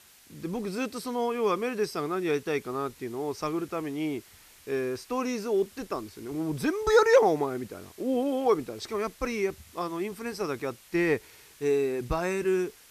。で僕ずっとその要はメルデスさんが何やりたいかなっていうのを探るために、えー、ストーリーズを追ってたんですよね。もう全部やるやんお前みたいな。おーおーおおみたいな。しかもやっぱりあのインフルエンサーだけあって映える